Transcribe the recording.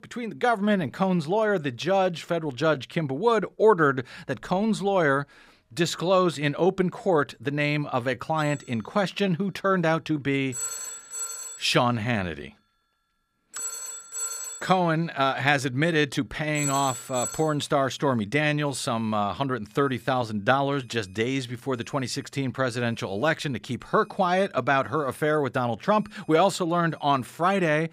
between the government and Cohn's lawyer, the judge, federal judge Kimba Wood, ordered that Cohn's lawyer disclose in open court the name of a client in question who turned out to be Sean Hannity. Cohen uh, has admitted to paying off uh, porn star Stormy Daniels some $130,000 just days before the 2016 presidential election to keep her quiet about her affair with Donald Trump. We also learned on Friday